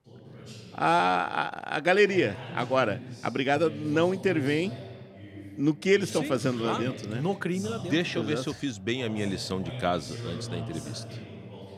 a, a galeria agora a brigada não intervém no que eles estão fazendo lá, lá dentro, né? No crime lá dentro. Deixa eu ver exatamente. se eu fiz bem a minha lição de casa antes da entrevista.